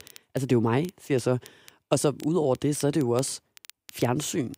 altså det er jo mig, siger jeg så. Og så udover det, så er det jo også fjernsyn.